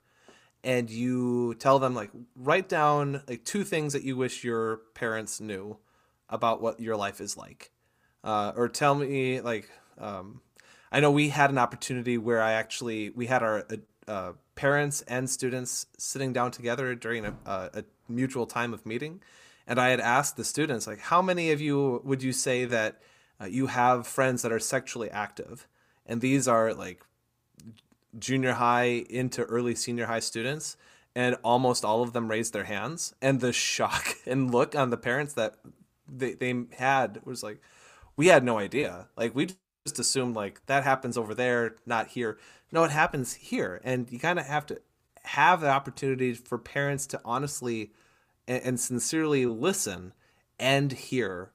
and you tell them like write down like two things that you wish your parents knew about what your life is like uh, or tell me like um, I know we had an opportunity where I actually we had our uh, parents and students sitting down together during a, a, a Mutual time of meeting. And I had asked the students, like, how many of you would you say that uh, you have friends that are sexually active? And these are like junior high into early senior high students. And almost all of them raised their hands. And the shock and look on the parents that they, they had was like, we had no idea. Like, we just assumed, like, that happens over there, not here. No, it happens here. And you kind of have to have the opportunity for parents to honestly and sincerely listen and hear